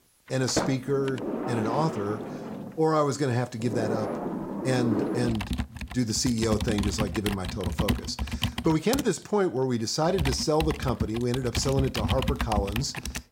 and a speaker and an author, or I was gonna have to give that up and, and do the CEO thing, just like given my total focus. But we came to this point where we decided to sell the company. We ended up selling it to HarperCollins,